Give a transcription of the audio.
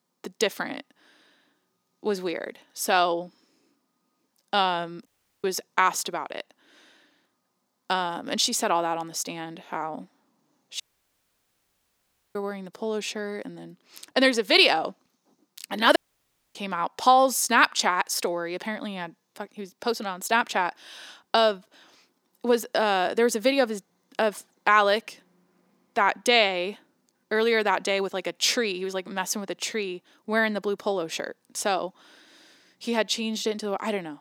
different was weird. So. Um, like was asked about it um and she said all that on the stand how she you're wearing the polo shirt and then and there's a video another came out Paul's snapchat story apparently he had he was posting it on snapchat of was uh there was a video of his of Alec that day earlier that day with like a tree he was like messing with a tree wearing the blue polo shirt so he had changed it into I don't know